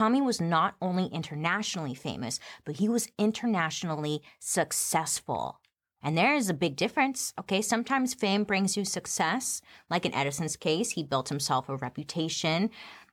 was not only internationally famous, but he was internationally successful. And there is a big difference. Okay. Sometimes fame brings you success. Like in Edison's case, he built himself a reputation